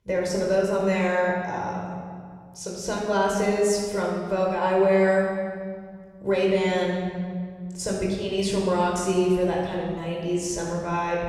there are some of those on there um, some sunglasses from vogue eyewear ray ban some bikinis from Roxy for that kind of 90s summer vibe.